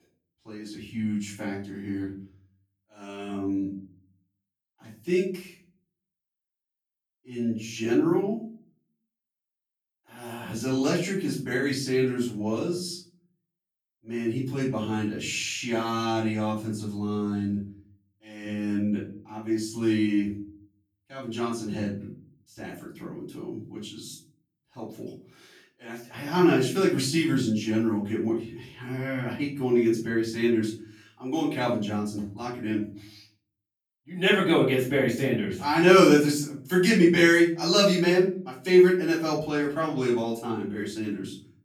plays a huge factor here um i think. In general, uh, as electric as Barry Sanders was, man, he played behind a shoddy offensive line. And obviously, Calvin Johnson had Stafford throwing to him, which is helpful. And I, I don't know, I just feel like receivers in general get more. Uh, I hate going against Barry Sanders. I'm going Calvin Johnson, lock it in. You never go against Barry Sanders. I know. Just, forgive me, Barry. I love you, man. My favorite NFL player, probably of all time, Barry Sanders.